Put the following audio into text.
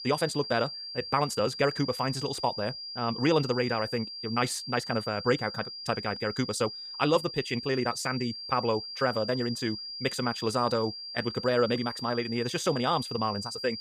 The offense looked better; it balanced us. Garrett Cooper finds his little spot there, um, real under the radar. I think you know, nice, nice kind of uh, breakout type of, type of guy, Garrett Cooper. So. I love the pitching. Clearly, that's Sandy, Pablo, Trevor. Then you're into mix and match, Lazardo, Edward Cabrera, maybe Max Meyer later in the year. There's just so many arms for the Marlins. That's the thing.